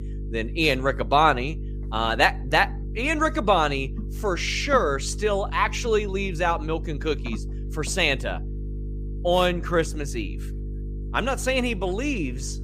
than Ian Riccoboni. Uh, that that Ian Riccoboni for sure still actually leaves out milk and cookies for Santa on Christmas Eve i'm not saying he believes